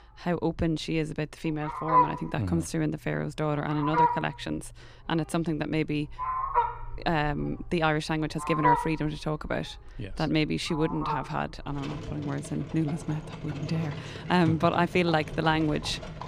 how open she is about the female form and i think that mm-hmm. comes through in the pharaoh's daughter and in other collections and it's something that maybe um, the irish language has given her a freedom to talk about yes. that maybe she wouldn't have had and i'm not putting words in nuala's mouth that wouldn't dare um, mm-hmm. but i feel like the language